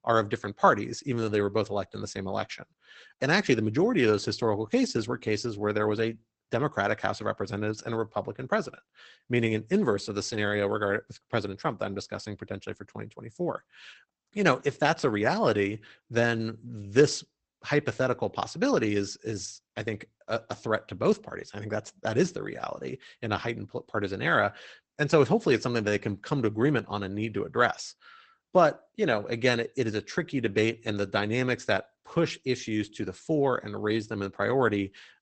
are of different parties, even though they were both elected in the same election. And actually, the majority of those historical cases were cases where there was a Democratic House of Representatives and a Republican president, meaning an inverse of the scenario with President Trump that I'm discussing potentially for 2024. You know, if that's a reality, then this. Hypothetical possibility is, is I think a, a threat to both parties. I think that's that is the reality in a heightened partisan era, and so hopefully it's something that they can come to agreement on a need to address. But you know, again, it, it is a tricky debate, and the dynamics that push issues to the fore and raise them in priority